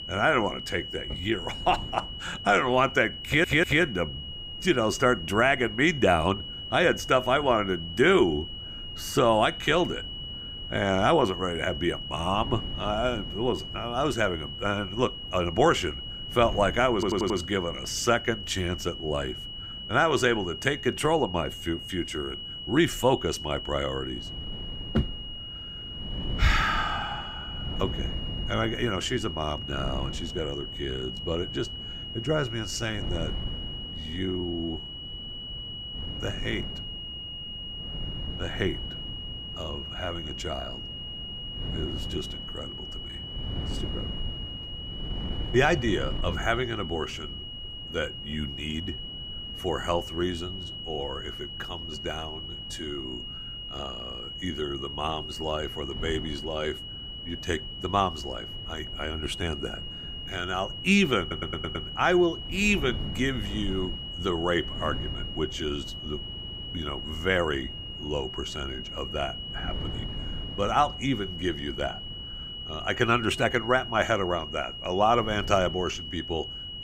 and I didn't want to take that year off. I didn't want that kid to, you know, start dragging me down. I had stuff I wanted to do, so I killed it. And I wasn't ready to, have to be a mom. I was I was having a and look. An abortion felt like I was given a second chance at life and I was able to take control of my future and refocus my priorities. okay. And I you know, she's a mom now and she's got other kids, but it just it drives me insane that you the hate the hate of having a child is just incredible to me. Just incredible. The idea of having an abortion that you need for health reasons, or if it comes down to uh, either the mom's life or the baby's life, you take the mom's life. I, I understand that. and i'll even, i will even give you the rape argument, which is the, you know, very low percentage of that happening. but i'll even give you that. Uh, i can understand, i can wrap my head around that. a lot of anti-abortion people